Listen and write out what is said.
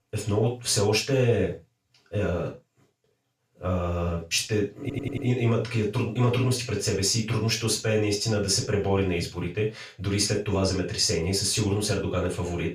е в много, все още е, Uh, има труд, трудности пред себе си и трудно ще успее наистина да се пребори на изборите, дори след това земетресение със сигурност Ердоган е фаворит